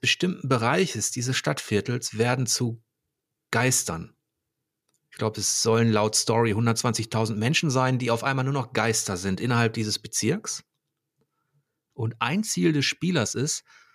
bestimmten Bereiches dieses Stadtviertels werden zu Geistern. Ich glaube, es sollen laut Story 120.000 Menschen sein, die auf einmal nur noch Geister sind innerhalb dieses Bezirks. Und ein Ziel des Spielers ist.